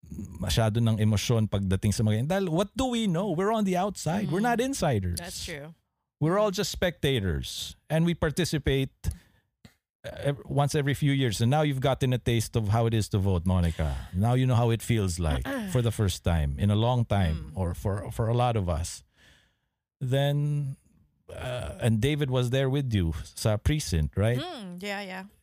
mm-hmm. what do we know we're on the outside we're not insiders that's true we're all just spectators and we participate once every few years and now you've gotten a taste of how it is to vote monica now you know how it feels like uh-uh. for the first time in a long time mm. or for, for a lot of us then uh, and david was there with you sa a precinct right mm, yeah yeah